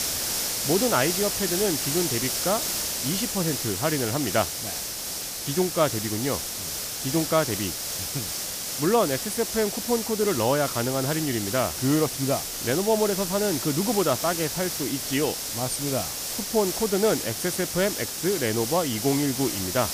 모든 아이디어 패드는 기존 대비가 20% 할인을 합니다. 네. 기존가 대비군요. 기존가 대비. 물론, XSFM 쿠폰 코드를 넣어야 가능한 할인율입니다. 그렇습니다. 레노버몰에서 사는 그 누구보다 싸게 살수 있지요. 맞습니다. 쿠폰 코드는 XSFM X 레노버 2019입니다.